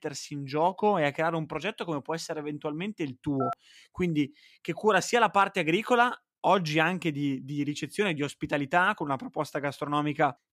in gioco e a creare un progetto come può essere eventualmente il tuo? Quindi, che cura sia la parte agricola oggi anche di, di ricezione di ospitalità, con una proposta gastronomica